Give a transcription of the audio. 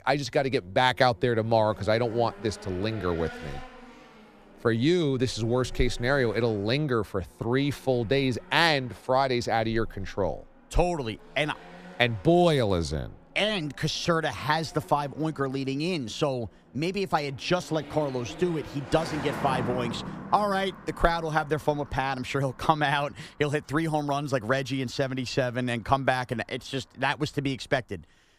I just got to get back out there tomorrow because I don't want this to linger with me. For you, this is worst case scenario. It'll linger for three full days and Fridays out of your control. Totally, and I- and Boyle is in. And Caserta has the five oinker leading in. So maybe if I had just let Carlos do it, he doesn't get five oinks. All right, the crowd will have their fun with Pat. I'm sure he'll come out. He'll hit three home runs like Reggie in 77 and come back. And it's just, that was to be expected.